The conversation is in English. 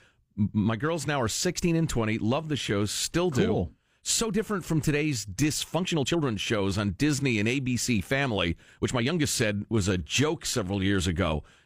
M- my girls now are 16 and 20 love the shows still do. Cool. So different from today's dysfunctional children's shows on Disney and ABC family, which my youngest said was a joke several years ago.